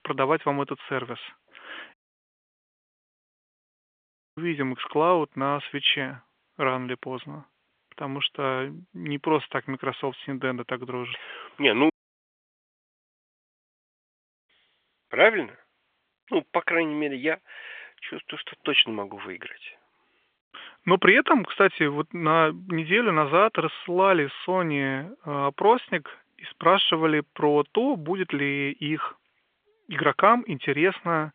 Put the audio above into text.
продавать вам этот сервис. увидим xCloud на свече рано или поздно потому что не просто так Microsoft с Nintendo так дружит. Не, ну, Правильно? Ну, по крайней мере, я чувствую, что точно могу выиграть. Но при этом, кстати, вот на неделю назад рассылали Sony опросник и спрашивали про то, будет ли их игрокам интересно